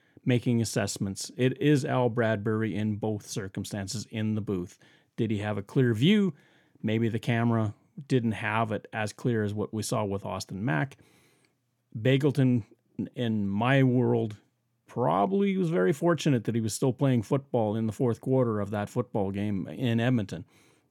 making assessments. It is Al Bradbury in both circumstances in the booth. Did he have a clear view? Maybe the camera didn't have it as clear as what we saw with Austin Mack. Bagleton. In my world, probably he was very fortunate that he was still playing football in the fourth quarter of that football game in Edmonton.